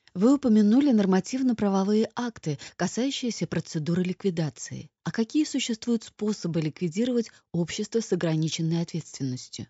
Вы упомянули нормативно-правовые акты, касающиеся процедуры ликвидации. А какие существуют способы ликвидировать общество с ограниченной ответственностью?